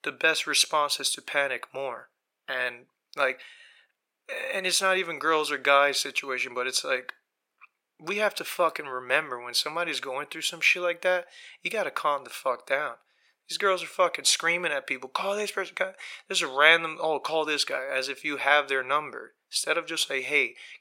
the best response is to panic more and like. And it's not even girls or guys situation, but it's like we have to fucking remember when somebody's going through some shit like that, you got to calm the fuck down. These girls are fucking screaming at people. Call this person. This is a random. Oh, call this guy as if you have their number instead of just say, "Hey,